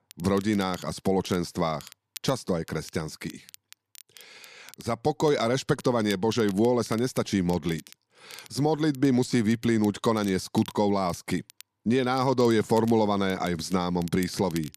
v rodinách a spoločenstvách, často aj kresťanských. Za pokoj a rešpektovanie Božej vôle sa nestačí modliť. Z modlitby musí vyplínuť konanie skutkov lásky. Nie náhodou je formulované aj v známom prísloví.